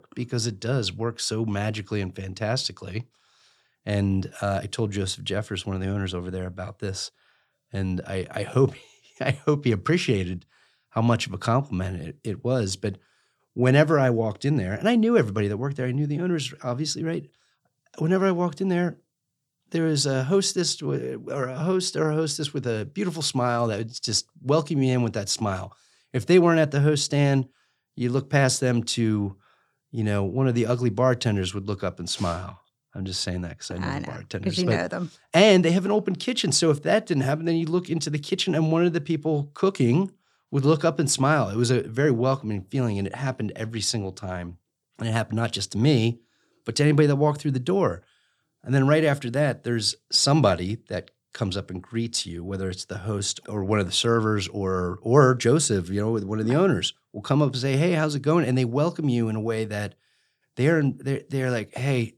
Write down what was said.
Because it does work so magically and fantastically. And uh, I told Joseph Jeffers, one of the owners over there, about this. And i I hope he, I hope he appreciated how much of a compliment it, it was. But whenever I walked in there, and I knew everybody that worked there, I knew the owners, obviously, right. Whenever I walked in there. There is a hostess or a host or a hostess with a beautiful smile that would just welcome you in with that smile. If they weren't at the host stand, you look past them to, you know, one of the ugly bartenders would look up and smile. I'm just saying that because I know I the know, bartenders you but, know them. And they have an open kitchen. So if that didn't happen, then you look into the kitchen and one of the people cooking would look up and smile. It was a very welcoming feeling and it happened every single time. And it happened not just to me, but to anybody that walked through the door. And then right after that, there's somebody that comes up and greets you, whether it's the host or one of the servers or or Joseph, you know, one of the owners will come up and say, "Hey, how's it going?" And they welcome you in a way that they are they're, they're like, "Hey,